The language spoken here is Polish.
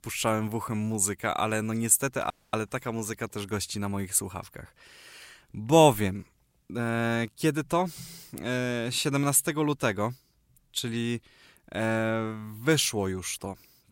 puszczałem w uchem muzyka Ale no niestety, ale taka muzyka też gości na moich słuchawkach Bowiem, e, kiedy to? E, 17 lutego, czyli e, wyszło już to